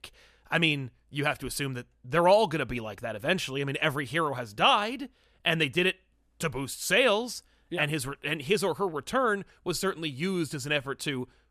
I mean, you have to assume that they're all going to be like that eventually. I mean, every hero has died and they did it to boost sales yeah. and his re- and his or her return was certainly used as an effort to